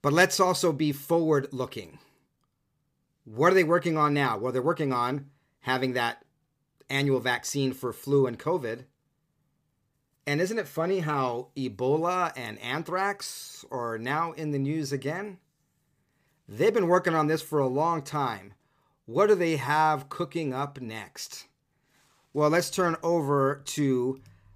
But let's also be forward looking. What are they working on now? Well, they're working on having that annual vaccine for flu and COVID. And isn't it funny how Ebola and anthrax are now in the news again? They've been working on this for a long time. What do they have cooking up next? Well, let's turn over to.